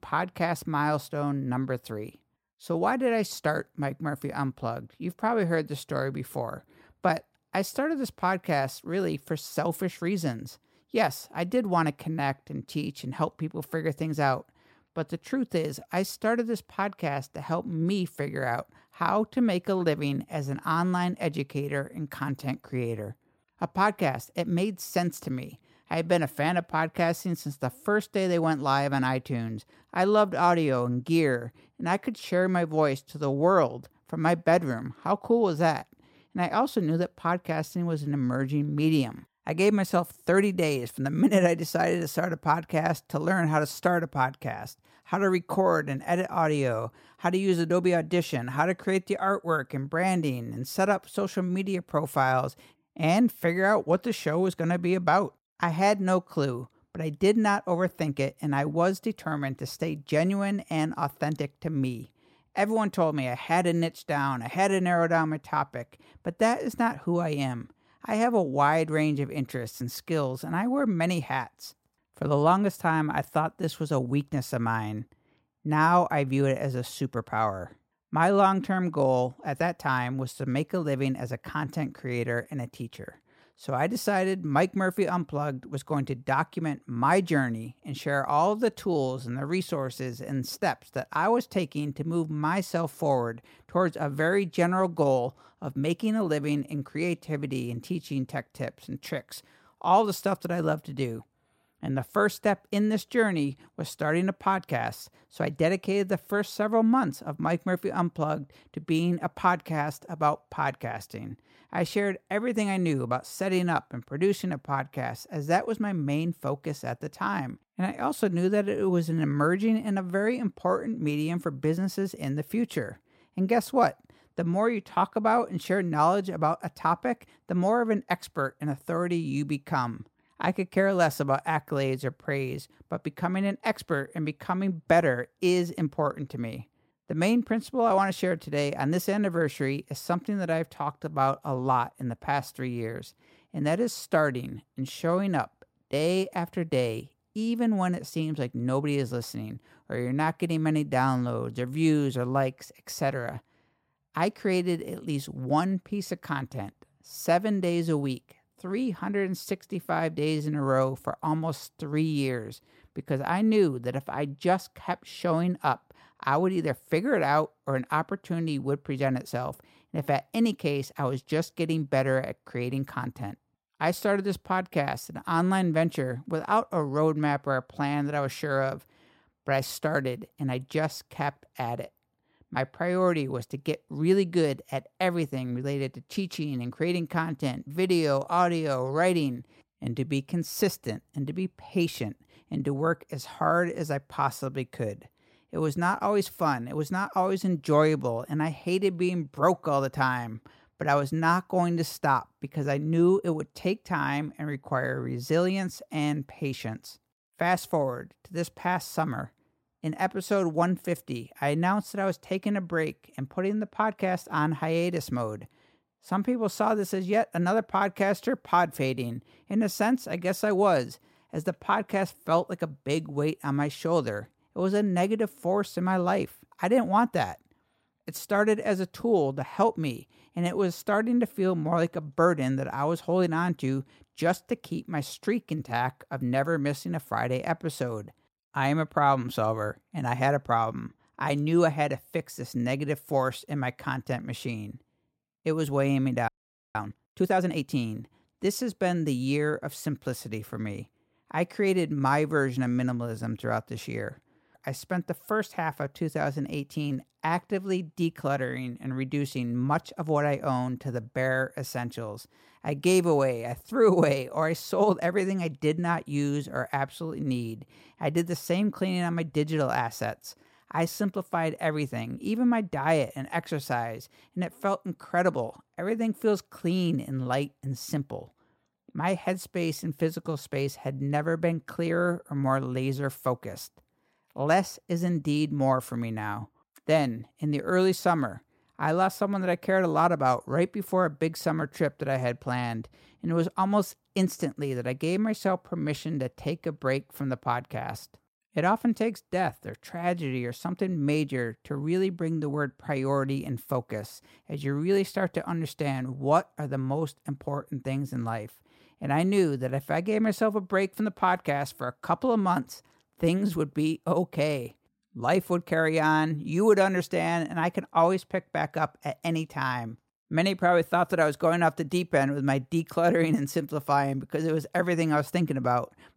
podcast milestone number 3. So why did I start Mike Murphy Unplugged? You've probably heard the story before, but I started this podcast really for selfish reasons. Yes, I did want to connect and teach and help people figure things out. But the truth is, I started this podcast to help me figure out how to make a living as an online educator and content creator. A podcast, it made sense to me. I had been a fan of podcasting since the first day they went live on iTunes. I loved audio and gear, and I could share my voice to the world from my bedroom. How cool was that? And I also knew that podcasting was an emerging medium. I gave myself 30 days from the minute I decided to start a podcast to learn how to start a podcast, how to record and edit audio, how to use Adobe Audition, how to create the artwork and branding, and set up social media profiles, and figure out what the show was going to be about. I had no clue, but I did not overthink it, and I was determined to stay genuine and authentic to me. Everyone told me I had to niche down, I had to narrow down my topic, but that is not who I am. I have a wide range of interests and skills and I wear many hats. For the longest time I thought this was a weakness of mine. Now I view it as a superpower. My long-term goal at that time was to make a living as a content creator and a teacher. So, I decided Mike Murphy Unplugged was going to document my journey and share all of the tools and the resources and steps that I was taking to move myself forward towards a very general goal of making a living in creativity and teaching tech tips and tricks, all the stuff that I love to do. And the first step in this journey was starting a podcast. So I dedicated the first several months of Mike Murphy Unplugged to being a podcast about podcasting. I shared everything I knew about setting up and producing a podcast, as that was my main focus at the time. And I also knew that it was an emerging and a very important medium for businesses in the future. And guess what? The more you talk about and share knowledge about a topic, the more of an expert and authority you become. I could care less about accolades or praise, but becoming an expert and becoming better is important to me. The main principle I want to share today on this anniversary is something that I've talked about a lot in the past three years, and that is starting and showing up day after day, even when it seems like nobody is listening, or you're not getting many downloads, or views, or likes, etc. I created at least one piece of content seven days a week. 365 days in a row for almost three years because I knew that if I just kept showing up, I would either figure it out or an opportunity would present itself. And if at any case, I was just getting better at creating content. I started this podcast, an online venture, without a roadmap or a plan that I was sure of, but I started and I just kept at it. My priority was to get really good at everything related to teaching and creating content video, audio, writing and to be consistent and to be patient and to work as hard as I possibly could. It was not always fun, it was not always enjoyable, and I hated being broke all the time, but I was not going to stop because I knew it would take time and require resilience and patience. Fast forward to this past summer. In episode 150, I announced that I was taking a break and putting the podcast on hiatus mode. Some people saw this as yet another podcaster pod fading. In a sense, I guess I was, as the podcast felt like a big weight on my shoulder. It was a negative force in my life. I didn't want that. It started as a tool to help me, and it was starting to feel more like a burden that I was holding onto just to keep my streak intact of never missing a Friday episode. I am a problem solver and I had a problem. I knew I had to fix this negative force in my content machine. It was weighing me down. 2018. This has been the year of simplicity for me. I created my version of minimalism throughout this year. I spent the first half of 2018. Actively decluttering and reducing much of what I own to the bare essentials. I gave away, I threw away, or I sold everything I did not use or absolutely need. I did the same cleaning on my digital assets. I simplified everything, even my diet and exercise, and it felt incredible. Everything feels clean and light and simple. My headspace and physical space had never been clearer or more laser-focused. Less is indeed more for me now. Then, in the early summer, I lost someone that I cared a lot about right before a big summer trip that I had planned. And it was almost instantly that I gave myself permission to take a break from the podcast. It often takes death or tragedy or something major to really bring the word priority and focus as you really start to understand what are the most important things in life. And I knew that if I gave myself a break from the podcast for a couple of months, things would be okay. Life would carry on. You would understand. And I can always pick back up at any time. Many probably thought that I was going off the deep end with my decluttering and simplifying because it was everything I was thinking about,